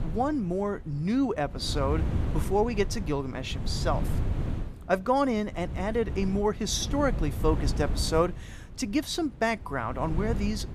one more new episode before we get to Gilgamesh himself. I've gone in and added a more historically focused episode to give some background on where these